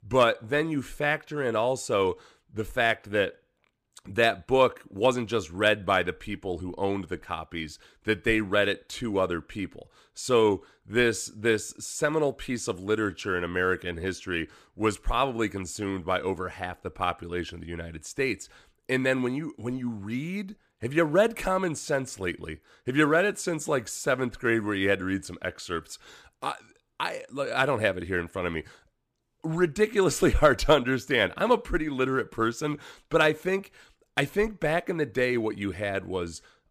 but then you factor in also the fact that that book wasn't just read by the people who owned the copies that they read it to other people so this, this seminal piece of literature in american history was probably consumed by over half the population of the united states and then when you when you read have you read common sense lately have you read it since like 7th grade where you had to read some excerpts i i i don't have it here in front of me Ridiculously hard to understand. I'm a pretty literate person, but I think, I think back in the day, what you had was